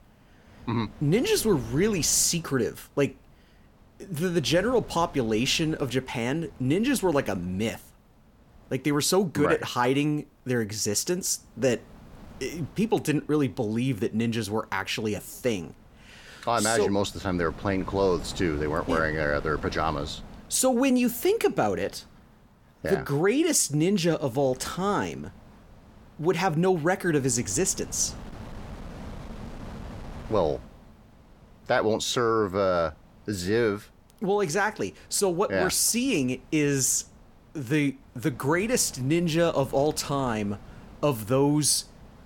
Mm-hmm. Ninjas were really secretive. Like, the, the general population of Japan, ninjas were like a myth. Like, they were so good right. at hiding their existence that it, people didn't really believe that ninjas were actually a thing. Oh, I imagine so, most of the time they were plain clothes, too. They weren't yeah. wearing their other pajamas. So, when you think about it, yeah. the greatest ninja of all time would have no record of his existence well that won't serve uh ziv well exactly so what yeah. we're seeing is the the greatest ninja of all time of those